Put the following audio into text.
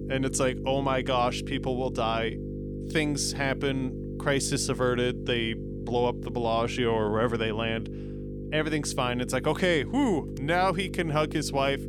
And it's like, oh my gosh, people will die. Things happen. Crisis averted. They blow up the Bellagio or wherever they land. Everything's fine. It's like, okay, whew, now he can hug his wife.